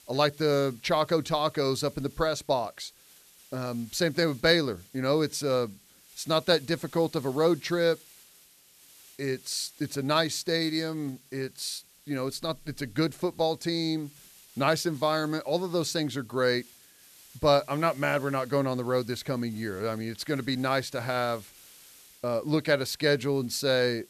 I like the Choco Tacos up in the press box. Um, same thing with Baylor. You know, it's a it's not that difficult of a road trip. It's it's a nice stadium. It's you know it's not it's a good football team. Nice environment. All of those things are great. But I'm not mad. We're not going on the road this coming year. I mean, it's going to be nice to have uh, look at a schedule and say.